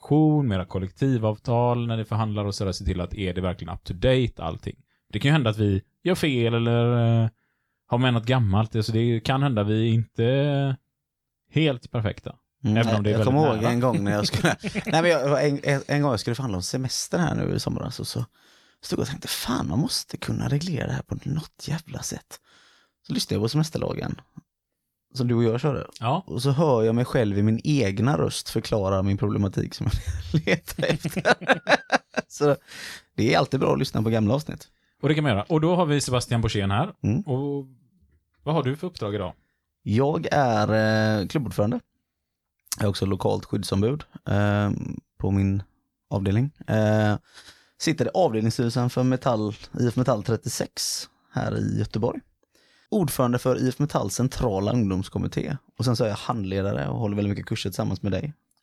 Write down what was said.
mera kollektivavtal när ni förhandlar och så där, se till att är det verkligen up to date allting. Det kan ju hända att vi gör fel eller eh, har med något gammalt. Alltså det kan hända att vi är inte är helt perfekta. Mm, även om det är gång Jag kommer ihåg en gång när jag skulle förhandla om semester här nu i somras. Och så. Stod och tänkte, fan man måste kunna reglera det här på något jävla sätt. Så lyssnar jag på semesterlagen. Som du och jag körde. Ja. Och så hör jag mig själv i min egna röst förklara min problematik som jag letar efter. så det är alltid bra att lyssna på gamla avsnitt. Och det kan man göra. Och då har vi Sebastian Borssén här. Mm. Och vad har du för uppdrag idag? Jag är eh, klubbordförande. Jag är också lokalt skyddsombud. Eh, på min avdelning. Eh, sitter i avdelningshusen för metall, IF Metall 36 här i Göteborg. Ordförande för IF Metall centrala ungdomskommitté och sen så är jag handledare och håller väldigt mycket kurser tillsammans med dig.